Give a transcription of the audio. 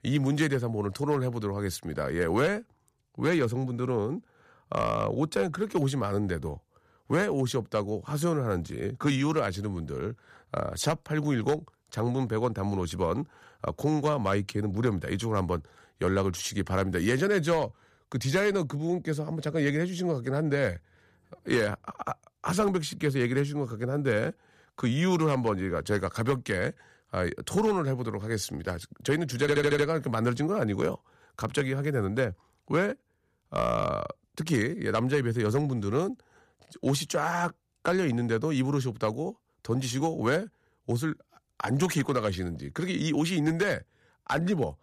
이 문제에 대해서 오늘 토론을 해보도록 하겠습니다 예왜왜 왜 여성분들은 아~ 옷장에 그렇게 옷이 많은데도 왜 옷이 없다고 화소연을 하는지, 그 이유를 아시는 분들, 샵8 9 1 0 장문 100원, 단문 50원, 콩과 마이키에는 무료입니다. 이쪽으로 한번 연락을 주시기 바랍니다. 예전에 저, 그 디자이너 그분께서 한번 잠깐 얘기를 해 주신 것 같긴 한데, 예, 하상백 씨께서 얘기를 해 주신 것 같긴 한데, 그 이유를 한번 저희가 가볍게 토론을 해 보도록 하겠습니다. 저희는 주제가 이렇게 만들어진 건 아니고요. 갑자기 하게 되는데, 왜, 아, 특히 남자에 비해서 여성분들은 옷이 쫙 깔려있는데도 입을 옷이 없다고 던지시고 왜 옷을 안 좋게 입고 나가시는지 그렇게이 옷이 있는데 안 입어